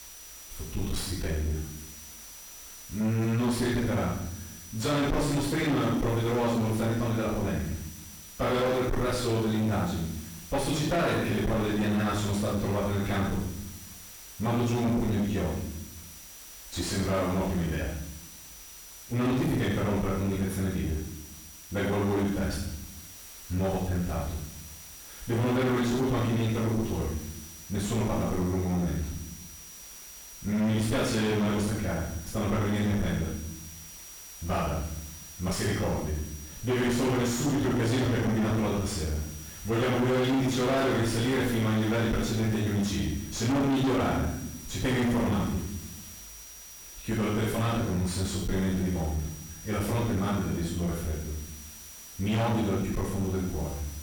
Fottuto stipendio. Non si ripeterà. Già nel prossimo stream provvederò a smorzare i toni della polemica. Parlerò del progresso delle indagini. Posso citare che le prove del DNA sono state trovate nel campo? Mando giù un pugno di chiodi. Ci sembra un'ottima idea. Una notifica interrompe la comunicazione video. Leggo al volo il testo. Nuovo attentato. Devono averlo ricevuto anche i miei interlocutori. Nessuno parla per un lungo momento. Mi dispiace, ma devo staccare. Stanno per venirmi a prendere. Bada, ma si ricordi. Deve risolvere subito il casino che ha combinato l'altra sera. Vogliamo vedere l'indice orario risalire fino ai livelli precedenti agli omicidi. Se non migliorare, ci tenga informati. Chiudo la telefonata con un senso opprimente di vomito e la fronte è madida di sudore freddo. Mi odio dal più profondo del cuore.